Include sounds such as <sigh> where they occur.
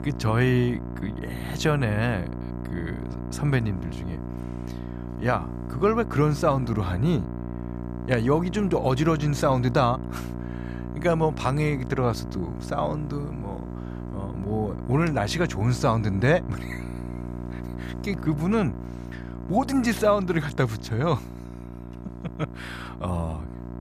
그 저희 그 예전에 그 선배님들 중에 야, 그걸 왜 그런 사운드로 하니? 야, 여기 좀더 어지러진 사운드다. 그니까 러뭐 방에 들어가서도 사운드 뭐어뭐 어, 뭐 오늘 날씨가 좋은 사운드인데 그 <laughs> 그분은 모든지 사운드를 갖다 붙여요. <laughs> 어